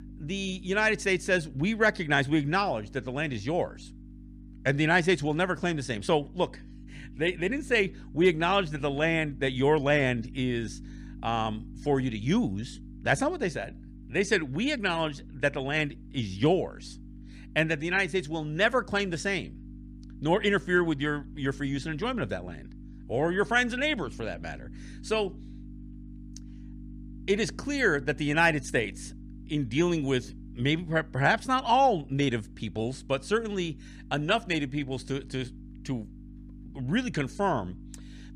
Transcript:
the United States says, we recognize, we acknowledge that the land is yours and the United States will never claim the same. So look, they, they didn't say we acknowledge that the land, that your land is um, for you to use. That's not what they said. They said, we acknowledge that the land is yours and that the United States will never claim the same nor interfere with your, your free use and enjoyment of that land or your friends and neighbors for that matter. So it is clear that the United States in dealing with maybe perhaps not all native peoples but certainly enough native peoples to to, to really confirm